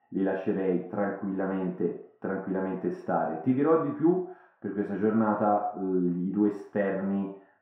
li lascerei tranquillamente, tranquillamente stare ti dirò di più per questa giornata l- i due esterni